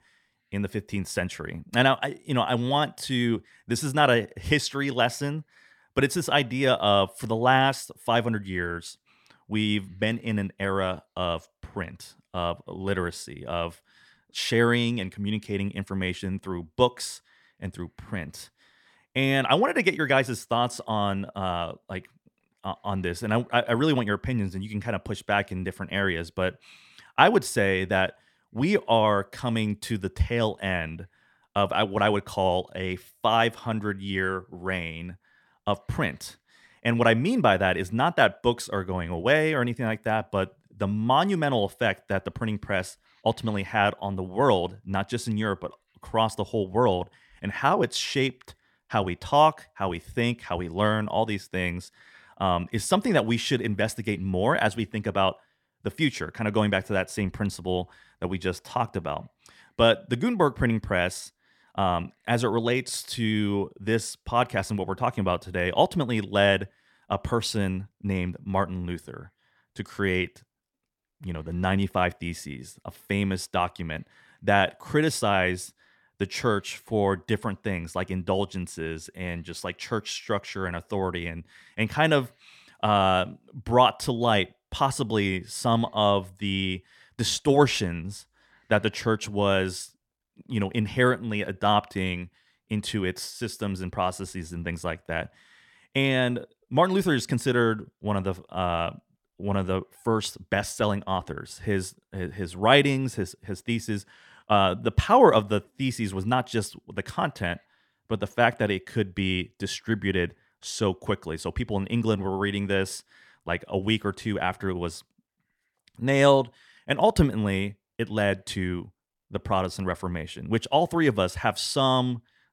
in the 15th century. And I, I, you know, I want to. This is not a history lesson, but it's this idea of for the last 500 years, we've been in an era of print of literacy of sharing and communicating information through books and through print. And I wanted to get your guys' thoughts on uh like uh, on this. And I I really want your opinions and you can kind of push back in different areas, but I would say that we are coming to the tail end of what I would call a 500-year reign of print. And what I mean by that is not that books are going away or anything like that, but The monumental effect that the printing press ultimately had on the world, not just in Europe, but across the whole world, and how it's shaped how we talk, how we think, how we learn, all these things, um, is something that we should investigate more as we think about the future, kind of going back to that same principle that we just talked about. But the Gutenberg Printing Press, um, as it relates to this podcast and what we're talking about today, ultimately led a person named Martin Luther to create. You know the Ninety-five Theses, a famous document that criticized the church for different things, like indulgences and just like church structure and authority, and and kind of uh, brought to light possibly some of the distortions that the church was, you know, inherently adopting into its systems and processes and things like that. And Martin Luther is considered one of the uh, one of the first best selling authors. His, his writings, his, his thesis, uh, the power of the theses was not just the content, but the fact that it could be distributed so quickly. So people in England were reading this like a week or two after it was nailed. And ultimately, it led to the Protestant Reformation, which all three of us have some,